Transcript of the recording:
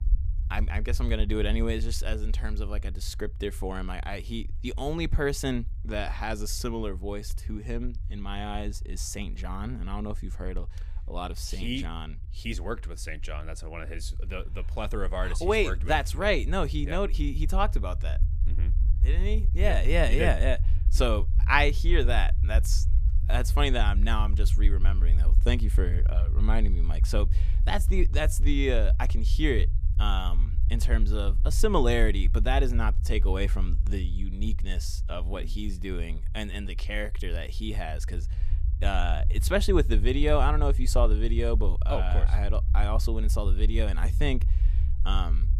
uh, I, I guess I'm going to do it anyways, just as in terms of, like, a descriptor for I, I, him. The only person that has a similar voice to him, in my eyes, is St. John. And I don't know if you've heard a, a lot of St. He, John. He's worked with St. John. That's one of his... The the plethora of artists oh, wait, he's worked with. Wait, that's right. No, he, yeah. noted, he, he talked about that. Mm-hmm. Didn't he? Yeah, yeah, yeah, he yeah, yeah. So I hear that. That's... That's funny that I am now I'm just re remembering that. Well, thank you for uh, reminding me, Mike. So, that's the that's the uh, I can hear it um in terms of a similarity, but that is not to take away from the uniqueness of what he's doing and and the character that he has cuz uh especially with the video, I don't know if you saw the video, but uh, oh, of course. I had I also went and saw the video and I think um